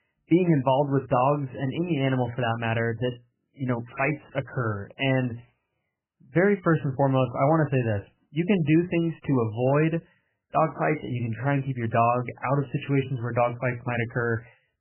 being involved with dogs and any animal for that matter that you know fights occur and very first and foremost i want to say this you can do things to avoid dog fights and you can try and keep your dog out of situations where dog fights might occur